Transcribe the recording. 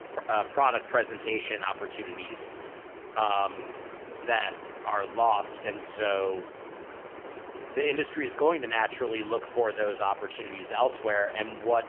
uh, product presentation opportunities um, that are lost. And so the industry is going to naturally look for those opportunities elsewhere. And what